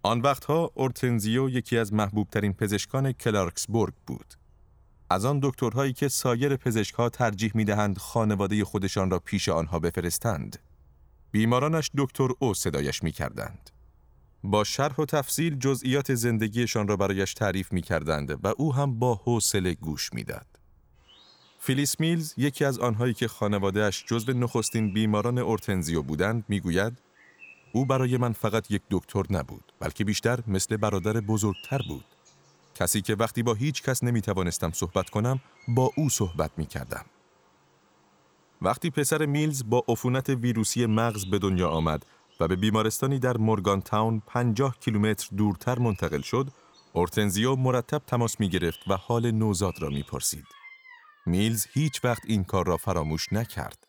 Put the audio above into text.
آن وقتها اورتنزیو یکی از محبوب ترین پزشکان کلارکسبورگ بود. از آن دکترهایی که سایر پزشکها ترجیح می دهند خانواده خودشان را پیش آنها بفرستند. بیمارانش دکتر او صدایش می کردند. با شرح و تفصیل جزئیات زندگیشان را برایش تعریف می کردند و او هم با حوصله گوش می دد. فیلیس میلز یکی از آنهایی که خانوادهش جزو نخستین بیماران اورتنزیو بودند می او برای من فقط یک دکتر نبود بلکه بیشتر مثل برادر بزرگتر بود. کسی که وقتی با هیچ کس نمی توانستم صحبت کنم با او صحبت می کردم. وقتی پسر میلز با عفونت ویروسی مغز به دنیا آمد و به بیمارستانی در مورگان تاون 50 کیلومتر دورتر منتقل شد اورتنزیو مرتب تماس می گرفت و حال نوزاد را میپرسید میلز هیچ وقت این کار را فراموش نکرد